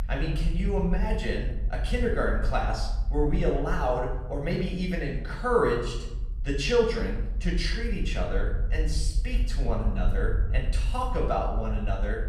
I mean, can you imagine a kindergarten class where we allowed or maybe even encouraged? The children to treat each other and speak to one another and talk about one another